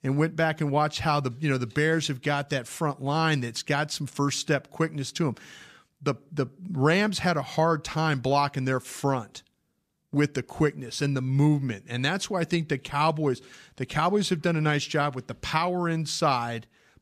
and went back and watched how the you know the Bears have got that front line that's got some first step quickness to them. The, the Rams had a hard time blocking their front with the quickness and the movement, and that's why I think the Cowboys the Cowboys have done a nice job with the power inside,